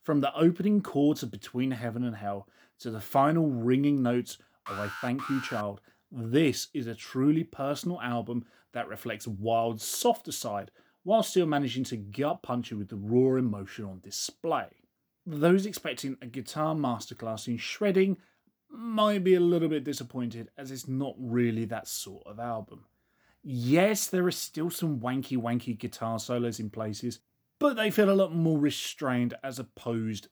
From the opening chords of Between Heaven and Hell to the final ringing notes of A Thank You Child, this is a truly personal album that reflects Wilde's softer side while still managing to gut punch you with the raw emotion on display. Those expecting a guitar masterclass in shredding, might be a little bit disappointed as it's not really that sort of album. Yes, there are still some wanky, wanky guitar solos in places, but they feel a lot more restrained as opposed